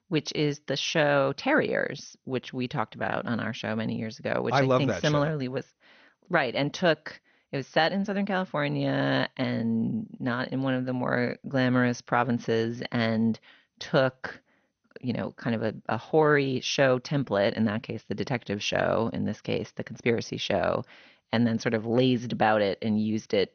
which is the show Terriers, which we talked about on our show many years ago, which I, I love think that similarly show. was right, and took it was set in Southern California and not in one of the more glamorous provinces, and took, you know, kind of a, a hoary show template, in that case, the detective show, in this case, the conspiracy show, and then sort of lazed about it and used it